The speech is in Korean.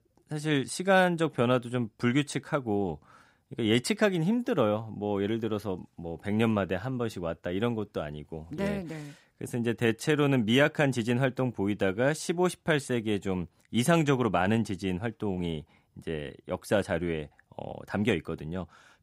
사실 시간적 변화도 좀 불규칙하고, 예측하긴 힘들어요. 뭐, 예를 들어서, 뭐, 100년마다 한 번씩 왔다, 이런 것도 아니고. 네, 네. 네. 그래서 이제 대체로는 미약한 지진 활동 보이다가 15, 18세기에 좀 이상적으로 많은 지진 활동이 이제 역사 자료에, 어, 담겨 있거든요.